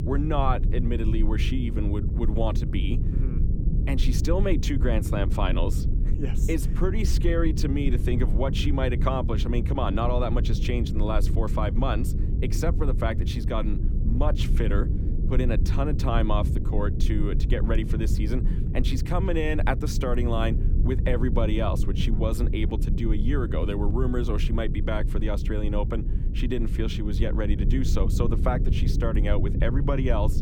were not admittedly where she even would, would want to be mm-hmm. And she still made two Grand Slam finals. Yes, it's pretty scary to me to think of what she might accomplish. I mean, come on, not all that much has changed in the last four or five months, except for the fact that she's gotten much fitter, put in a ton of time off the court to to get ready for this season, and she's coming in at the starting line with everybody else, which she wasn't able to do a year ago. There were rumors, or oh, she might be back for the Australian Open. She didn't feel she was yet ready to do so. So the fact that she's starting out with everybody else,